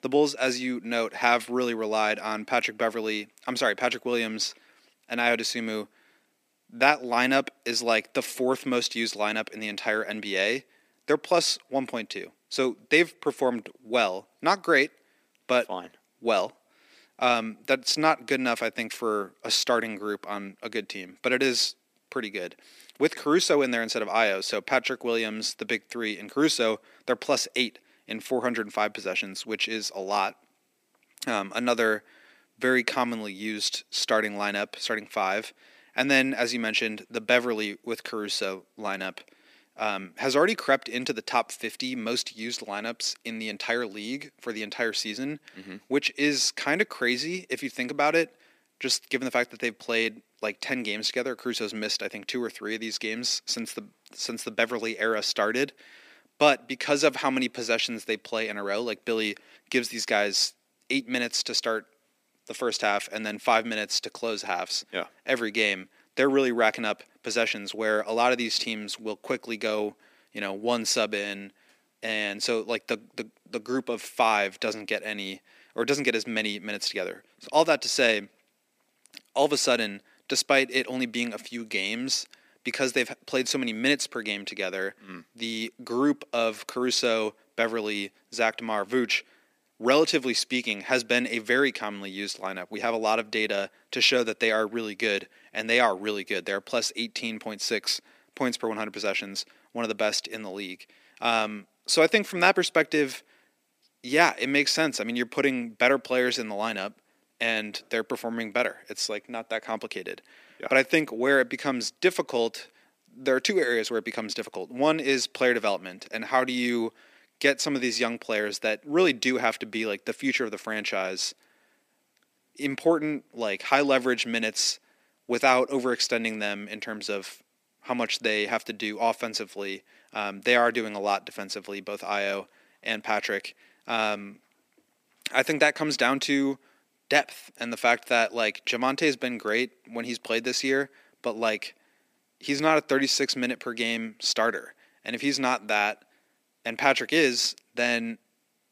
The Bulls, as you note, have really relied on Patrick Beverly. I'm sorry, Patrick Williams, and Ayodele. That lineup is like the fourth most used lineup in the entire NBA. They're plus 1.2, so they've performed well—not great, but Fine. well. Um, that's not good enough, I think, for a starting group on a good team. But it is. Pretty good with Caruso in there instead of IO. So, Patrick Williams, the big three, and Caruso, they're plus eight in 405 possessions, which is a lot. Um, another very commonly used starting lineup, starting five. And then, as you mentioned, the Beverly with Caruso lineup um, has already crept into the top 50 most used lineups in the entire league for the entire season, mm-hmm. which is kind of crazy if you think about it. Just given the fact that they've played like ten games together, Crusoe's missed, I think, two or three of these games since the since the Beverly era started. But because of how many possessions they play in a row, like Billy gives these guys eight minutes to start the first half and then five minutes to close halves yeah. every game. They're really racking up possessions where a lot of these teams will quickly go, you know, one sub in. And so like the the the group of five doesn't get any or doesn't get as many minutes together. So all that to say. All of a sudden, despite it only being a few games, because they've played so many minutes per game together, mm. the group of Caruso, Beverly, Zach, DeMar, Vooch, relatively speaking, has been a very commonly used lineup. We have a lot of data to show that they are really good, and they are really good. They're plus 18.6 points per 100 possessions, one of the best in the league. Um, so I think from that perspective, yeah, it makes sense. I mean, you're putting better players in the lineup. And they're performing better. It's like not that complicated. Yeah. But I think where it becomes difficult, there are two areas where it becomes difficult. One is player development, and how do you get some of these young players that really do have to be like the future of the franchise important, like high leverage minutes without overextending them in terms of how much they have to do offensively? Um, they are doing a lot defensively, both Io and Patrick. Um, I think that comes down to depth and the fact that like jamonte has been great when he's played this year but like he's not a 36 minute per game starter and if he's not that and patrick is then